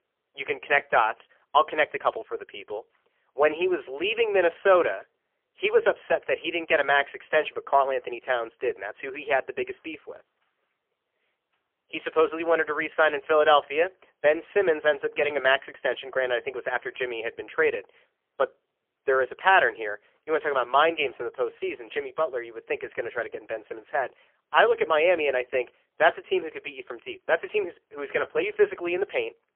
You can connect dots. I'll connect a couple for the people. When he was leaving Minnesota, he was upset that he didn't get a max extension, but Carl Anthony Towns did, and that's who he had the biggest beef with. He supposedly wanted to re sign in Philadelphia. Ben Simmons ends up getting a max extension. Granted, I think it was after Jimmy had been traded, but there is a pattern here. You want to talk about mind games in the postseason? Jimmy Butler, you would think, is going to try to get in Ben Simmons' head. I look at Miami and I think that's a team who could beat you from deep. That's a team who's, who's going to play you physically in the paint,